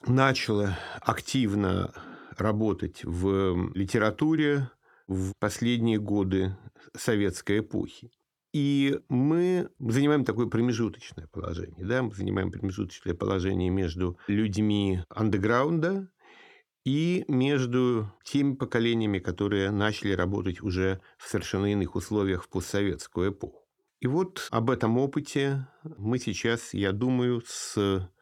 начало активно работать в литературе в последние годы советской эпохи и мы занимаем такое промежуточное положение. Да? Мы занимаем промежуточное положение между людьми андеграунда и между теми поколениями, которые начали работать уже в совершенно иных условиях в постсоветскую эпоху. И вот об этом опыте мы сейчас, я думаю, с